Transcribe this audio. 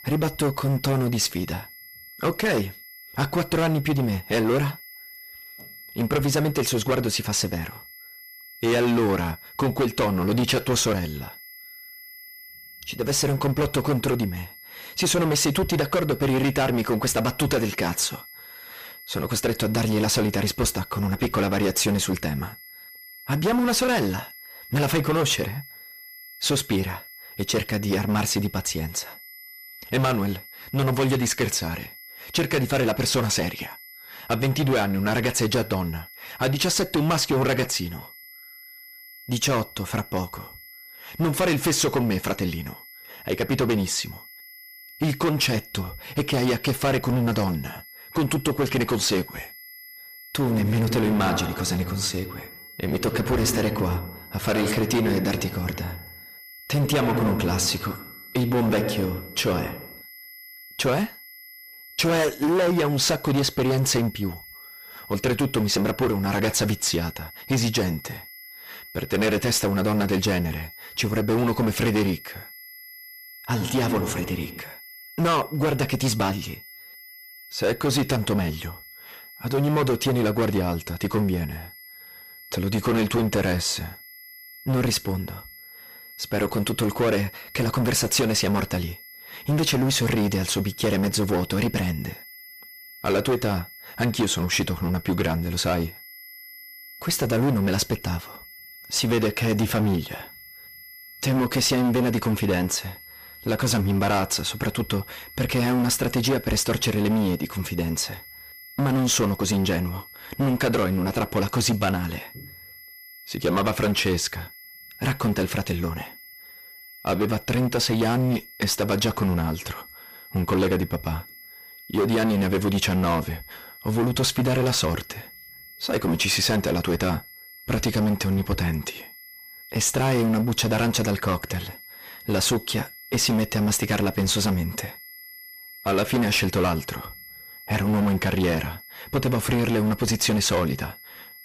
Ribatto con tono di sfida. Ok. Ha quattro anni più di me. E allora? Improvvisamente il suo sguardo si fa severo. E allora, con quel tono, lo dice a tua sorella. Ci deve essere un complotto contro di me. Si sono messi tutti d'accordo per irritarmi con questa battuta del cazzo. Sono costretto a dargli la solita risposta con una piccola variazione sul tema. Abbiamo una sorella. Me la fai conoscere? Sospira e cerca di armarsi di pazienza. Emanuel, non ho voglia di scherzare. Cerca di fare la persona seria. A 22 anni una ragazza è già donna. A 17 un maschio e un ragazzino. 18, fra poco. Non fare il fesso con me, fratellino. Hai capito benissimo. Il concetto è che hai a che fare con una donna, con tutto quel che ne consegue. Tu nemmeno te lo immagini cosa ne consegue. E mi tocca pure stare qua a fare il cretino e darti corda. Tentiamo con un classico, il buon vecchio, cioè. Cioè? Cioè, lei ha un sacco di esperienza in più. Oltretutto mi sembra pure una ragazza viziata, esigente. Per tenere testa una donna del genere ci vorrebbe uno come Frederick. Al diavolo, Frederick. No, guarda che ti sbagli. Se è così, tanto meglio. Ad ogni modo, tieni la guardia alta, ti conviene. Te lo dico nel tuo interesse. Non rispondo. Spero con tutto il cuore che la conversazione sia morta lì. Invece lui sorride al suo bicchiere mezzo vuoto e riprende. Alla tua età, anch'io sono uscito con una più grande, lo sai. Questa da lui non me l'aspettavo. Si vede che è di famiglia. Temo che sia in vena di confidenze. La cosa mi imbarazza, soprattutto perché è una strategia per estorcere le mie di confidenze. Ma non sono così ingenuo, non cadrò in una trappola così banale. Si chiamava Francesca, racconta il fratellone. Aveva 36 anni e stava già con un altro, un collega di papà. Io di anni ne avevo 19. Ho voluto sfidare la sorte. Sai come ci si sente alla tua età? Praticamente onnipotenti. Estrae una buccia d'arancia dal cocktail, la succhia e si mette a masticarla pensosamente. Alla fine ha scelto l'altro. Era un uomo in carriera, poteva offrirle una posizione solida,